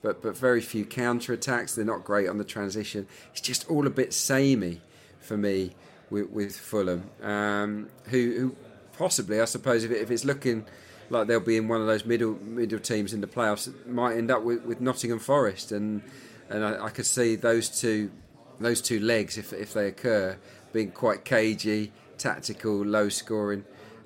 but but very few counter attacks. They're not great on the transition. It's just all a bit samey for me with, with Fulham, um, who, who possibly I suppose if it, if it's looking. Like they'll be in one of those middle middle teams in the playoffs. That might end up with with Nottingham Forest, and and I, I could see those two those two legs if if they occur being quite cagey, tactical, low scoring